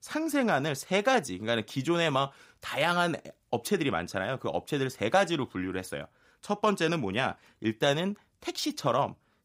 상생안을 세 가지, 그러니까 기존에 막 다양한 업체들이 많잖아요. 그 업체들을 세 가지로 분류를 했어요. 첫 번째는 뭐냐. 일단은 택시처럼